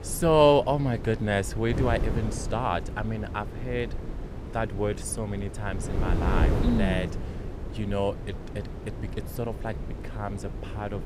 so oh my goodness where do i even start i mean i've heard that word so many times in my life mm-hmm. that you know it, it it it sort of like becomes a part